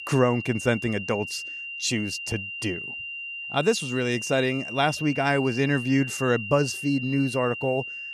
grown consenting adults choose to do. Uh, this was really exciting. Last week, I was interviewed for a BuzzFeed news article